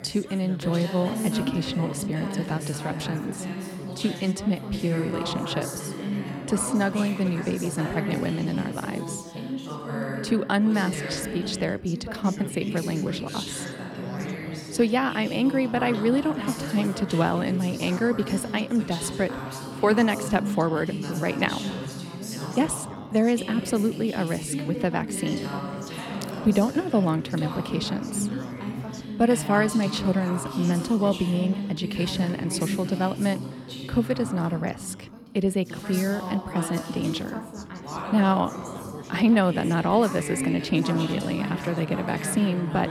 To an enjoyable educational experience without disruptions, to intimate peer relationships, to snuggling the new babies and pregnant women in our lives, to unmasked speech therapy to compensate for language loss. So, yeah, I'm angry, but I really don't have time to dwell in my anger because I am desperate for the next step forward right now. Yes, there is absolutely a risk with the vaccine, we don't know the long term implications. But as far as my children's mental well being, education, and social development, COVID is not a risk. It is a clear and present danger. Now, I know that not all of this is going to change immediately after they get a vaccine, but